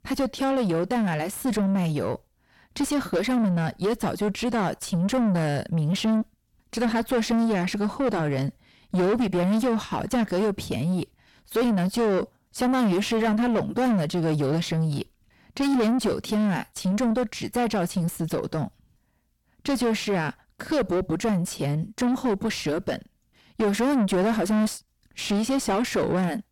他就挑了油担啊来寺中卖油。这些和尚们呢也早就知道秦仲的名声，知道他做生意啊是个厚道人，油比别人又好，价格又便宜，所以呢就相当于是让他垄断了这个油的生意。这一连九天啊，秦仲都只在赵庆寺走动。这就是啊，刻薄不赚钱，忠厚不舍本。有时候你觉得好像使一些小手腕